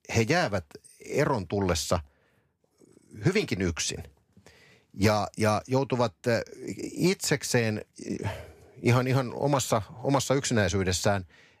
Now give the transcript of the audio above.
he jäävät eron tullessa hyvinkin yksin ja, ja joutuvat itsekseen ihan, ihan omassa, omassa yksinäisyydessään